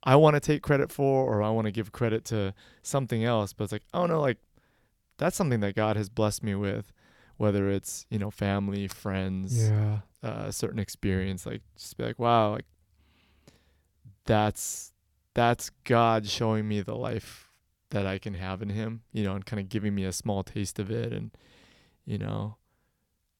I want to take credit for or I want to give credit to something else. But it's like, oh, no, like, that's something that God has blessed me with, whether it's, you know, family, friends, a yeah. uh, certain experience. Like, just be like, wow, like, that's that's God showing me the life that I can have in Him, you know, and kind of giving me a small taste of it, and you know,